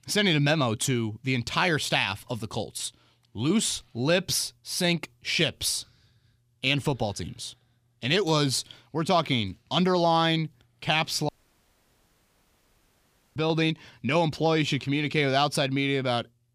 Sending a memo to the entire staff of the Colts, loose lips, sink ships, and football teams. And it was, we're talking underline, caps lock, building. No employee should communicate with outside media about